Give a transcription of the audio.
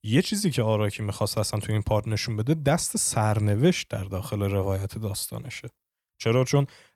یه چیزی که آراکی میخواست اصلا تو این پارت نشون بده دست سرنوشت در داخل روایت داستانشه چرا چون